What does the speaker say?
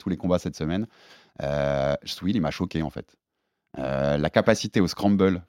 les combats cette semaine, euh, Swill il m'a choqué en fait, euh, la capacité au scramble